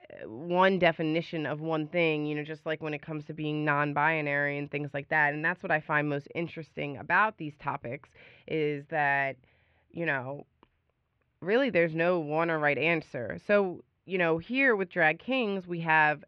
one definition of one thing, you know, just like when it comes to being non binary and things like that. And that's what I find most interesting about these topics is that, you know, really there's no one or right answer. So, you know, here with Drag Kings, we have